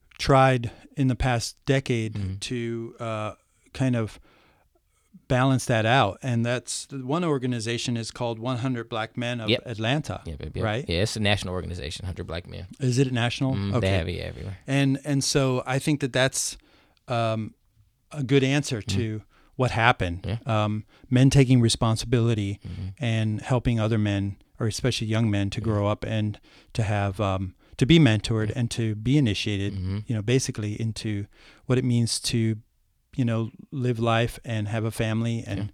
tried in the past decade mm-hmm. to uh, kind of balance that out, and that's, one organization is called 100 Black Men of yep. Atlanta, yep, yep, yep. right? Yeah, it's a national organization, 100 Black Men. Is it a national? Mm, okay. They have it everywhere. And, and so I think that that's um, a good answer mm. to what happened. Yeah. Um, men taking responsibility mm-hmm. and helping other men, or especially young men, to yeah. grow up and to have, um, to be mentored yeah. and to be initiated, mm-hmm. you know, basically into what it means to you know, live life and have a family and